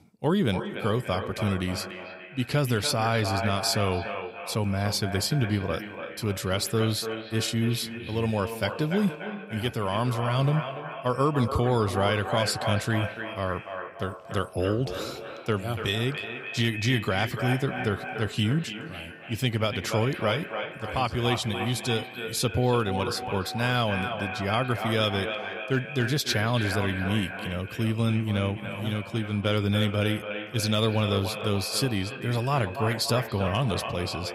or even growth opportunities because their size is not so so massive they seem to be able to to address those issues a little more effectively and yeah. get their arms around them. Our urban cores right across the country are they're, they're old they're yeah. big Ge- geographically they they're, they're huge right You think about Detroit right? The Grids, population man. it used to support and what it supports now, and the, the geography of it they are are just challenges that are unique. You know, Cleveland. You know, yeah. you know Cleveland better than anybody is another one of those those cities. There's a lot of great stuff going on in those places,